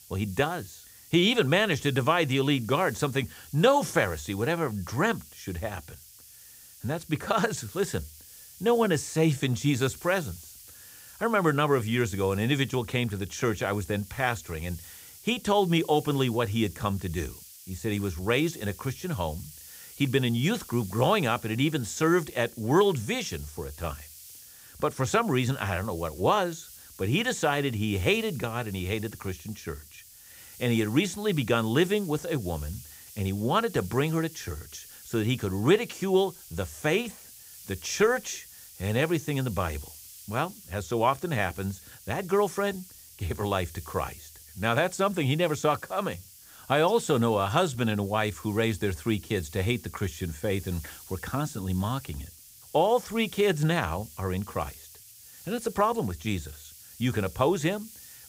Well, he does. He even managed to divide the elite guard, something no Pharisee would ever have dreamt should happen. And that's because, listen, no one is safe in Jesus presence. I remember a number of years ago an individual came to the church I was then pastoring and he told me openly what he had come to do. He said he was raised in a Christian home. he'd been in youth group growing up and had even served at world vision for a time. but for some reason I don't know what it was, but he decided he hated God and he hated the Christian church. and he had recently begun living with a woman and he wanted to bring her to church so that he could ridicule the faith, the church, and everything in the Bible. Well, as so often happens, that girlfriend gave her life to Christ. Now, that's something he never saw coming. I also know a husband and a wife who raised their three kids to hate the Christian faith and were constantly mocking it. All three kids now are in Christ. And that's the problem with Jesus. You can oppose him,